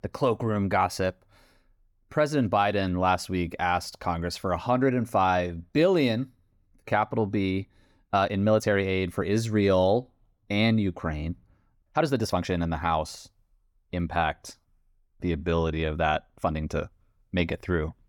the cloakroom gossip. President Biden last week asked Congress for $105 billion, capital B, uh, in military aid for Israel and Ukraine. How does the dysfunction in the House impact the ability of that funding to make it through?